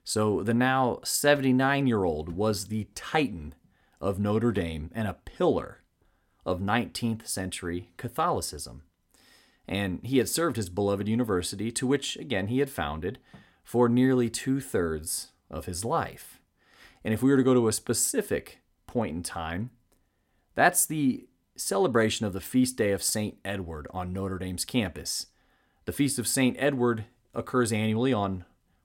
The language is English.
so, the now 79 year old was the titan of Notre Dame and a pillar of 19th century Catholicism. And he had served his beloved university, to which, again, he had founded, for nearly two thirds of his life. And if we were to go to a specific point in time, that's the celebration of the feast day of St. Edward on Notre Dame's campus. The feast of St. Edward occurs annually on